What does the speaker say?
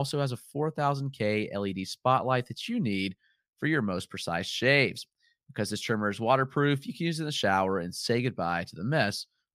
has a 4000K LED spotlight that you need for your most precise shaves. Because this trimmer is waterproof, you can use it in the shower and say goodbye to the mess